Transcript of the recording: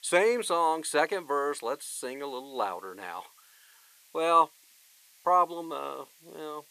Same song, second verse, let's sing a little louder now. Well, problem, uh, well,